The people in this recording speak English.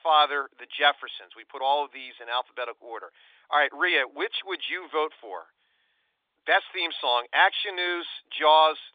The Jeffersons. We put all of these in alphabetical order. All right, Rhea, which would you vote for? Best theme song, Action News, Jaws,